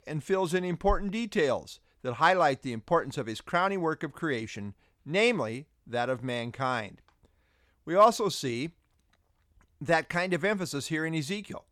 and fills in important details that highlight the importance of his crowning work of creation namely that of mankind. We also see that kind of emphasis here in Ezekiel.